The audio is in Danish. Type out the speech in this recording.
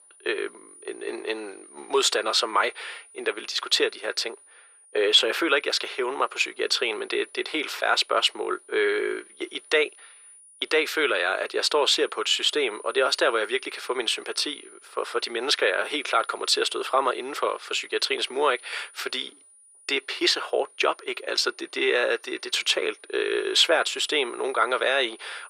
en, en en modstander som mig, end der ville diskutere de her ting. Så jeg føler ikke, at jeg skal hævne mig på psykiatrien, men det er, det er et helt færre spørgsmål. Øh, jeg, i, dag, I dag føler jeg, at jeg står og ser på et system, og det er også der, hvor jeg virkelig kan få min sympati for, for de mennesker, jeg helt klart kommer til at stå frem og inden for, for psykiatriens murer. Fordi det er et pissehårdt job, ikke? Altså det, det er et det totalt øh, svært system nogle gange at være i.